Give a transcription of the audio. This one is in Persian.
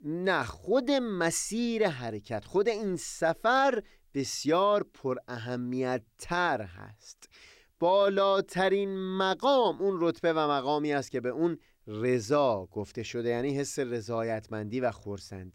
نه خود مسیر حرکت خود این سفر بسیار پر اهمیت تر هست بالاترین مقام اون رتبه و مقامی است که به اون رضا گفته شده یعنی حس رضایتمندی و